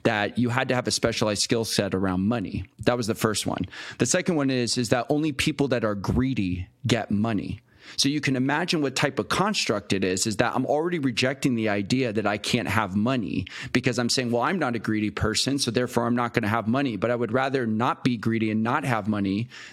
that you had to have a specialized skill set around money. That was the first one. The second one is is that only people that are greedy get money. So, you can imagine what type of construct it is: is that I'm already rejecting the idea that I can't have money because I'm saying, well, I'm not a greedy person, so therefore I'm not gonna have money, but I would rather not be greedy and not have money.